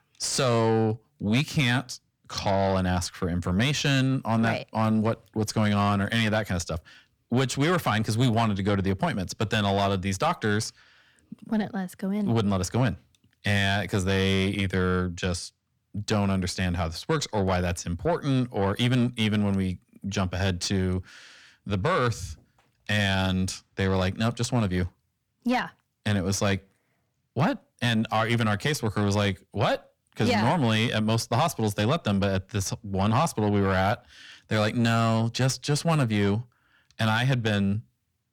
So we can't call and ask for information on that right. on what what's going on or any of that kind of stuff. Which we were fine because we wanted to go to the appointments. But then a lot of these doctors wouldn't let us go in. Wouldn't let us go in because they either just don't understand how this works or why that's important. Or even even when we jump ahead to the birth and they were like, nope, just one of you. Yeah. And it was like, what? And our even our caseworker was like, what? Because yeah. normally at most of the hospitals, they let them. But at this one hospital we were at, they're like, no, just, just one of you. And I had been